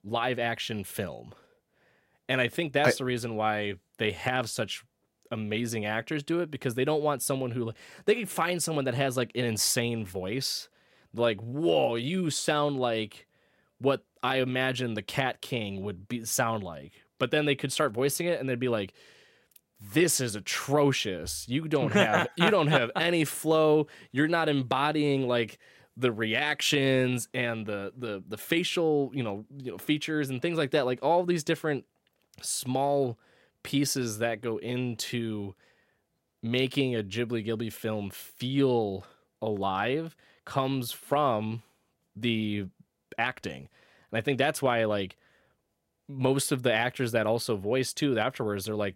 live-action film, and I think that's I, the reason why they have such amazing actors do it because they don't want someone who they can find someone that has like an insane voice, like whoa, you sound like what I imagine the Cat King would be sound like. But then they could start voicing it, and they'd be like, "This is atrocious. You don't have you don't have any flow. You're not embodying like." The reactions and the the the facial you know you know features and things like that like all of these different small pieces that go into making a Ghibli Gilby film feel alive comes from the acting, and I think that's why like most of the actors that also voice too afterwards they're